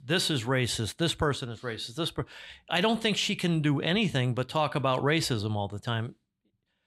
This is racist, this person is racist. this per- I don't think she can do anything but talk about racism all the time.